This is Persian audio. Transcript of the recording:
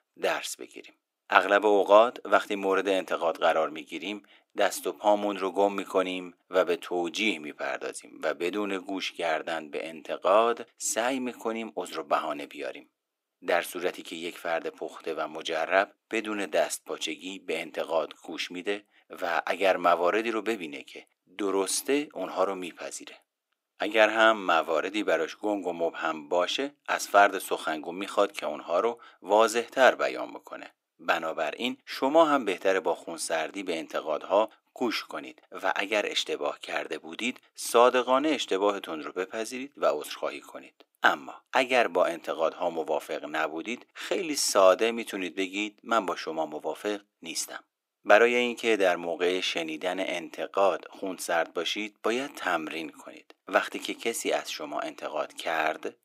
درس بگیریم. اغلب اوقات وقتی مورد انتقاد قرار میگیریم دست و پامون رو گم میکنیم و به توجیه میپردازیم و بدون گوش کردن به انتقاد سعی میکنیم عذر و بهانه بیاریم. در صورتی که یک فرد پخته و مجرب بدون دست پاچگی به انتقاد گوش میده و اگر مواردی رو ببینه که درسته اونها رو میپذیره. اگر هم مواردی براش گنگ و مبهم باشه از فرد سخنگو میخواد که اونها رو واضح تر بیان بکنه. بنابراین شما هم بهتر با خونسردی به انتقادها گوش کنید و اگر اشتباه کرده بودید صادقانه اشتباهتون رو بپذیرید و عذرخواهی کنید. اما اگر با انتقادها موافق نبودید خیلی ساده میتونید بگید من با شما موافق نیستم. برای اینکه در موقع شنیدن انتقاد خونسرد باشید باید تمرین کنید وقتی که کسی از شما انتقاد کرد